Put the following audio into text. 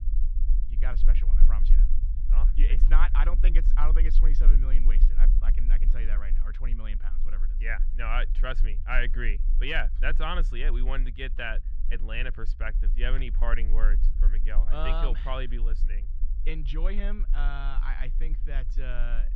you got a special one. I promise you that. Oh, you, it's you. not. I don't think it's. I don't think it's twenty seven million wasted. I, I can I can tell you that right now or twenty million pounds whatever it is. Yeah. No. I, trust me. I agree. But yeah, that's honestly it. We wanted to get that Atlanta perspective. Do you have any parting words for Miguel? I um, think he'll probably be listening. Enjoy him. Uh, I, I think that.